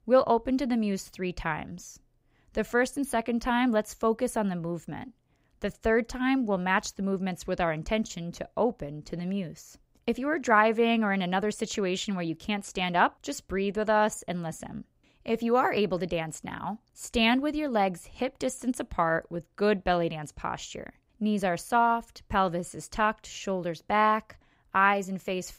We'll open to the muse three times. The first and second time, let's focus on the movement. The third time we'll match the movements with our intention to open to the muse. If you are driving or in another situation where you can't stand up, just breathe with us and listen. If you are able to dance now, stand with your legs hip distance apart with good belly dance posture. Knees are soft, pelvis is tucked, shoulders back, eyes and face